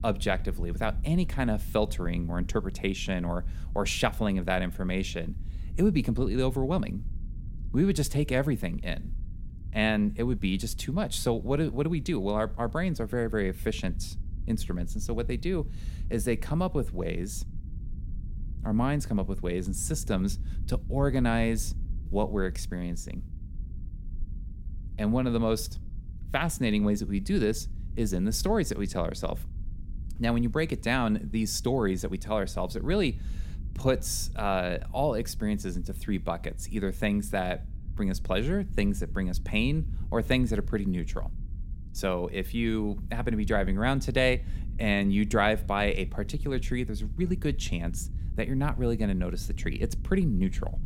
objectively without any kind of filtering or interpretation or or shuffling of that information, it would be completely overwhelming. We would just take everything in and it would be just too much. so what do, what do we do? well, our, our brains are very, very efficient instruments, and so what they do is they come up with ways. Our minds come up with ways and systems to organize what we're experiencing. And one of the most fascinating ways that we do this is in the stories that we tell ourselves. Now, when you break it down, these stories that we tell ourselves, it really puts uh, all experiences into three buckets either things that bring us pleasure, things that bring us pain, or things that are pretty neutral. So if you happen to be driving around today and you drive by a particular tree, there's a really good chance that you're not really going to notice the tree it's pretty neutral